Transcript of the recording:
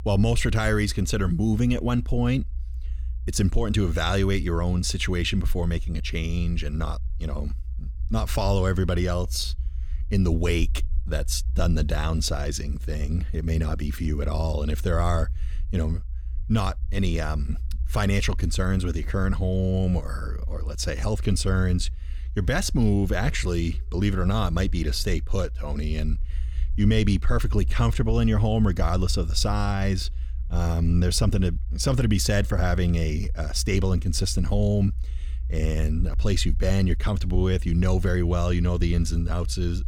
while most retirees consider moving at one point. It's important to evaluate your own situation before making a change, and not, you know, not follow everybody else in the wake that's done the downsizing thing. It may not be for you at all. And if there are, you know, not any um, financial concerns with your current home, or or let's say health concerns, your best move, actually, believe it or not, might be to stay put, Tony. And you may be perfectly comfortable in your home, regardless of the size. Um, there's something to something to be said for having a, a stable and consistent home and a place you've been you're comfortable with you know very well you know the ins and outs